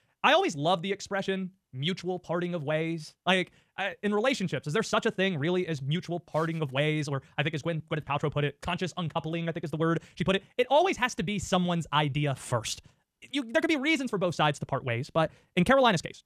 I always love the expression mutual parting of ways. Like, uh, in relationships is there such a thing really as mutual parting of ways or i think as gwen Gwyneth paltrow put it conscious uncoupling i think is the word she put it it always has to be someone's idea first you there could be reasons for both sides to part ways but in Carolina's case,